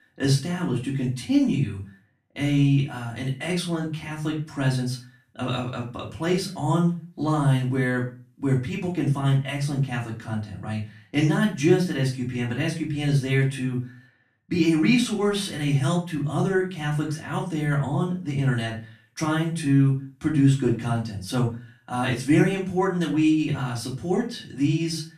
establish to continue a uh, an excellent Catholic presence, a, a, a place online where where people can find excellent Catholic content, right? And not just at SQPN, but SQPN is there to be a resource and a help to other Catholics out there on the internet trying to produce good content. So uh, it's very important that we uh, support these